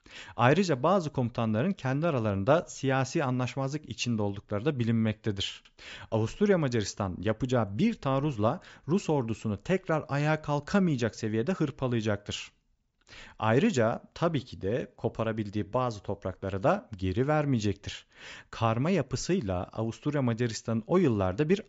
Ayrıca bazı komutanların kendi aralarında siyasi anlaşmazlık içinde oldukları da bilinmektedir. Avusturya Macaristan yapacağı bir taarruzla Rus ordusunu tekrar ayağa kalkamayacak seviyede hırpalayacaktır. Ayrıca tabii ki de koparabildiği bazı toprakları da geri vermeyecektir. Karma yapısıyla Avusturya Macaristan'ın o yıllarda bir